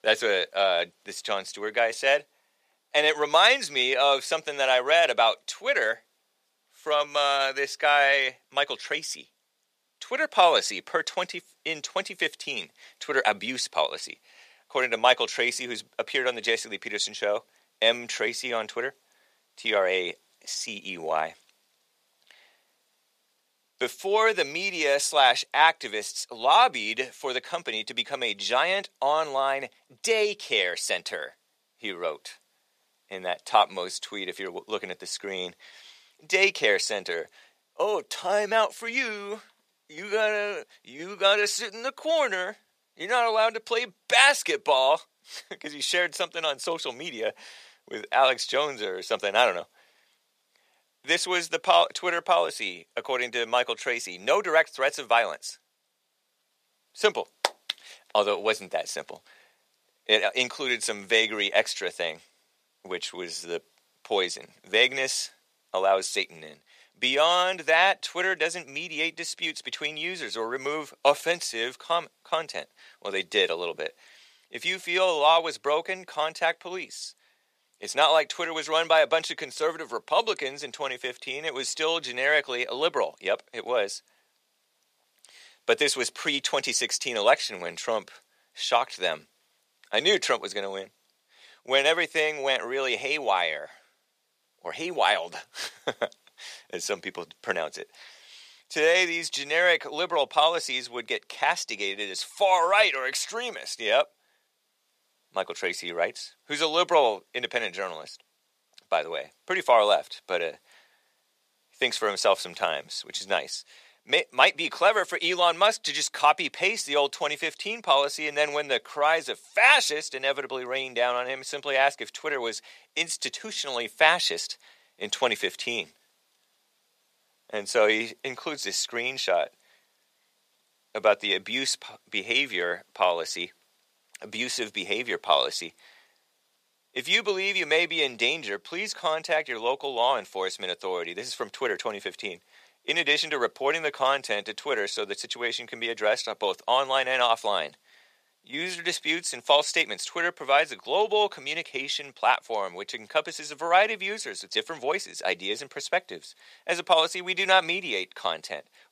that's what uh, this john stewart guy said and it reminds me of something that i read about twitter from uh, this guy michael tracy twitter policy per 20, in 2015 twitter abuse policy according to michael tracy who's appeared on the j.c lee peterson show m tracy on twitter t-r-a-c-e-y before the media slash activists lobbied for the company to become a giant online daycare center, he wrote in that topmost tweet if you're looking at the screen. Daycare center. Oh time out for you. You gotta you gotta sit in the corner. You're not allowed to play basketball because you shared something on social media with Alex Jones or something, I don't know. This was the po- Twitter policy, according to Michael Tracy. No direct threats of violence. Simple. Although it wasn't that simple. It included some vagary extra thing, which was the poison. Vagueness allows Satan in. Beyond that, Twitter doesn't mediate disputes between users or remove offensive com- content. Well, they did a little bit. If you feel the law was broken, contact police. It's not like Twitter was run by a bunch of conservative Republicans in 2015. It was still generically a liberal. Yep, it was. But this was pre 2016 election when Trump shocked them. I knew Trump was going to win. When everything went really haywire, or haywild, as some people pronounce it. Today, these generic liberal policies would get castigated as far right or extremist. Yep. Michael Tracy writes. Who's a liberal independent journalist, by the way? Pretty far left, but uh, thinks for himself sometimes, which is nice. May, might be clever for Elon Musk to just copy paste the old 2015 policy and then, when the cries of fascist inevitably rain down on him, simply ask if Twitter was institutionally fascist in 2015. And so he includes this screenshot about the abuse behavior policy, abusive behavior policy. If you believe you may be in danger, please contact your local law enforcement authority. This is from Twitter 2015. In addition to reporting the content to Twitter so the situation can be addressed on both online and offline, user disputes and false statements. Twitter provides a global communication platform which encompasses a variety of users with different voices, ideas, and perspectives. As a policy, we do not mediate content